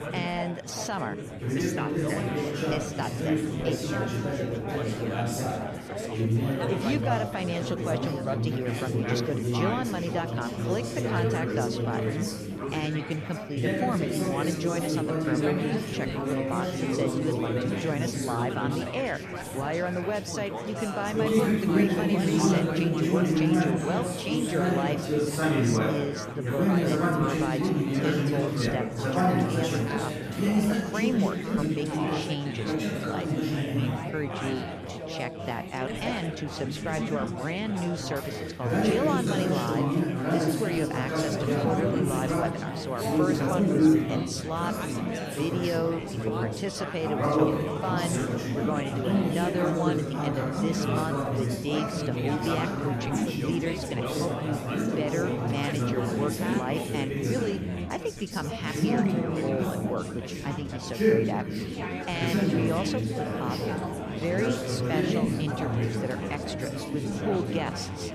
And summer. Estate. Estate. Ete. If you are doing the French, if you've got a financial question, we'd love to hear from you. Just go to JillOnMoney.com, click the contact us button, and you can complete a form. If you want to join us on the program, you check the little box that says you would like to join us live on the air. While you're on the website, you can buy my book, The Great Money Reset. Change your work, change your wealth, change your life. This is the book that provides you with 10 bold steps to turn chaos into opportunity, a framework for making changes in your life. We encourage you to check that out and to subscribe to our brand new service. It's called Jill on Money Live. This is where you have access to quarterly live webinars. So, our first one was with Ed Slott video people participated it was totally fun we're going to do another one at the end of this month with Dave Stahoviak coaching for leaders it's going to help you better manage your work life and really i think become happier in your role at work which i think he's so great at and we also put up very special interviews that are extras with cool guests